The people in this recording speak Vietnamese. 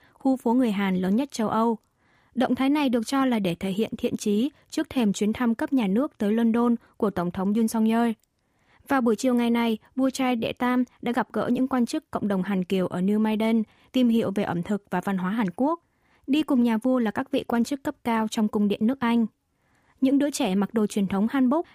khu phố người Hàn lớn nhất châu Âu, Động thái này được cho là để thể hiện thiện trí trước thềm chuyến thăm cấp nhà nước tới London của Tổng thống Yoon Song Yeol. Vào buổi chiều ngày này, vua trai Đệ Tam đã gặp gỡ những quan chức cộng đồng Hàn Kiều ở New Maiden tìm hiểu về ẩm thực và văn hóa Hàn Quốc. Đi cùng nhà vua là các vị quan chức cấp cao trong cung điện nước Anh. Những đứa trẻ mặc đồ truyền thống Hanbok